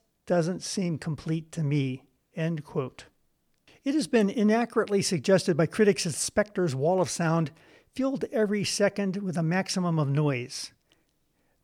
doesn't seem complete to me, end quote. It has been inaccurately suggested by critics that Spectre's Wall of Sound filled every second with a maximum of noise.